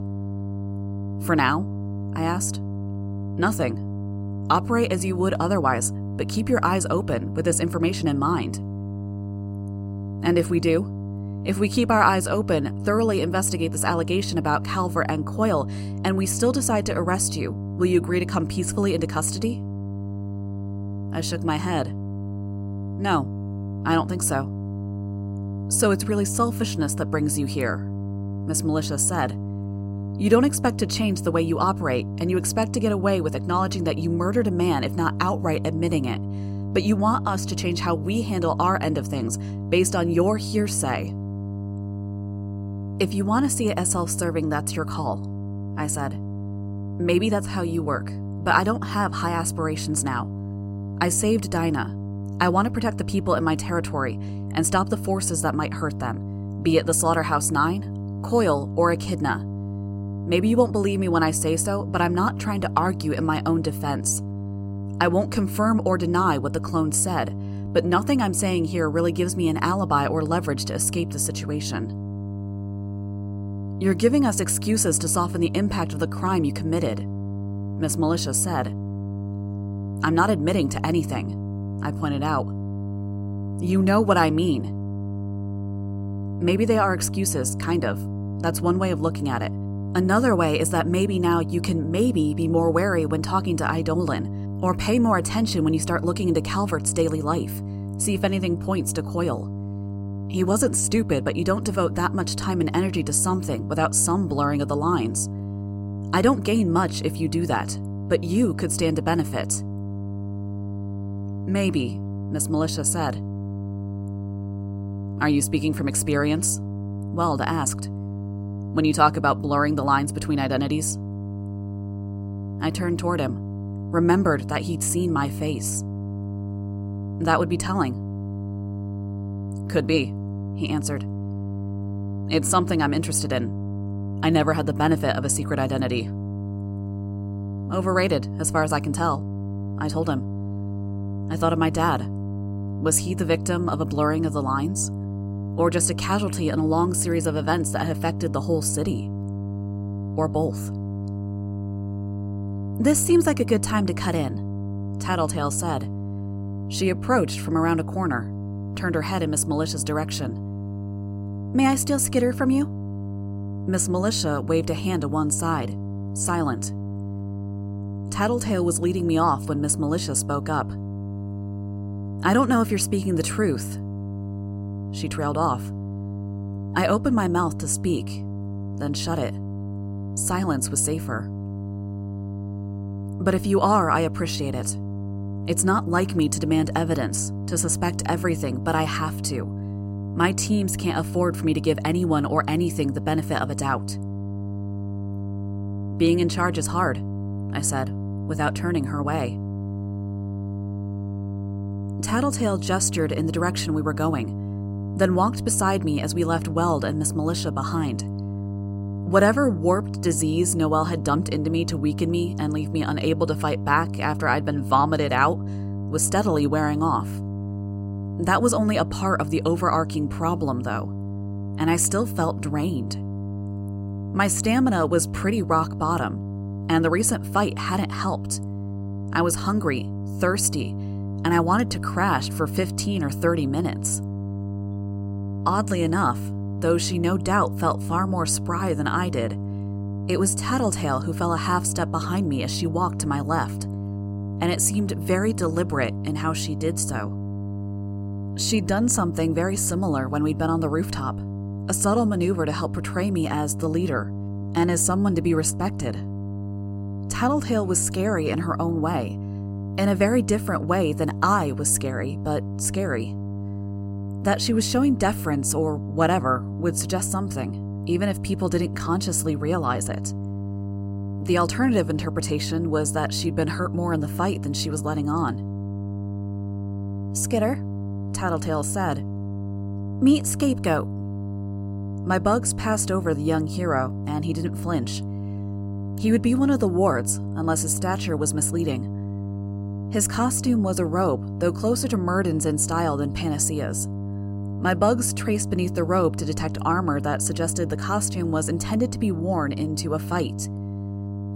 For now, I asked. Nothing. Operate as you would otherwise. But keep your eyes open with this information in mind. And if we do? If we keep our eyes open, thoroughly investigate this allegation about Calver and Coyle, and we still decide to arrest you, will you agree to come peacefully into custody? I shook my head. No, I don't think so. So it's really selfishness that brings you here, Miss Militia said. You don't expect to change the way you operate, and you expect to get away with acknowledging that you murdered a man, if not outright admitting it. But you want us to change how we handle our end of things based on your hearsay. If you want to see it as self serving, that's your call, I said. Maybe that's how you work, but I don't have high aspirations now. I saved Dinah. I want to protect the people in my territory and stop the forces that might hurt them be it the Slaughterhouse Nine, Coil, or Echidna. Maybe you won't believe me when I say so, but I'm not trying to argue in my own defense. I won't confirm or deny what the clone said, but nothing I'm saying here really gives me an alibi or leverage to escape the situation. You're giving us excuses to soften the impact of the crime you committed, Miss Militia said. I'm not admitting to anything, I pointed out. You know what I mean. Maybe they are excuses, kind of. That's one way of looking at it. Another way is that maybe now you can maybe be more wary when talking to Idolin, or pay more attention when you start looking into Calvert's daily life, see if anything points to Coyle. He wasn't stupid, but you don't devote that much time and energy to something without some blurring of the lines. I don't gain much if you do that, but you could stand to benefit. Maybe Miss Militia said. Are you speaking from experience? Wald well asked. When you talk about blurring the lines between identities? I turned toward him, remembered that he'd seen my face. That would be telling. Could be, he answered. It's something I'm interested in. I never had the benefit of a secret identity. Overrated, as far as I can tell, I told him. I thought of my dad. Was he the victim of a blurring of the lines? Or just a casualty in a long series of events that affected the whole city, or both. This seems like a good time to cut in," Tattletale said. She approached from around a corner, turned her head in Miss Militia's direction. "May I steal Skitter from you?" Miss Militia waved a hand to one side, silent. Tattletale was leading me off when Miss Militia spoke up. "I don't know if you're speaking the truth." She trailed off. I opened my mouth to speak, then shut it. Silence was safer. But if you are, I appreciate it. It's not like me to demand evidence, to suspect everything, but I have to. My teams can't afford for me to give anyone or anything the benefit of a doubt. Being in charge is hard, I said, without turning her way. Tattletail gestured in the direction we were going. Then walked beside me as we left Weld and Miss Militia behind. Whatever warped disease Noel had dumped into me to weaken me and leave me unable to fight back after I'd been vomited out, was steadily wearing off. That was only a part of the overarching problem, though, and I still felt drained. My stamina was pretty rock bottom, and the recent fight hadn't helped. I was hungry, thirsty, and I wanted to crash for fifteen or thirty minutes. Oddly enough, though she no doubt felt far more spry than I did, it was Tattletail who fell a half step behind me as she walked to my left, and it seemed very deliberate in how she did so. She'd done something very similar when we'd been on the rooftop a subtle maneuver to help portray me as the leader, and as someone to be respected. Tattletail was scary in her own way, in a very different way than I was scary, but scary. That she was showing deference or whatever would suggest something, even if people didn't consciously realize it. The alternative interpretation was that she'd been hurt more in the fight than she was letting on. Skitter, Tattletale said, meet scapegoat. My bugs passed over the young hero, and he didn't flinch. He would be one of the wards unless his stature was misleading. His costume was a robe, though closer to Murden's in style than Panacea's. My bugs traced beneath the robe to detect armor that suggested the costume was intended to be worn into a fight.